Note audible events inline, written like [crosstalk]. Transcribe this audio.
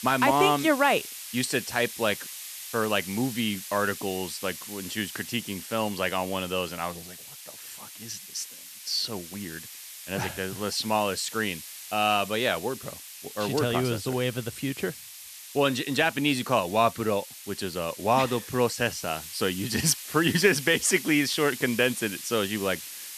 my mom I think you're right used to type like her like movie articles like when she was critiquing films like on one of those and i was like what the fuck is this thing it's so weird and it's like [laughs] the smallest screen uh, but yeah word pro or she word tell processor. you it's the wave of the future. Well, in, in Japanese, you call it wapuro, which is a WADO [laughs] PROCESSA. So you just you just basically short condensed it. So you like,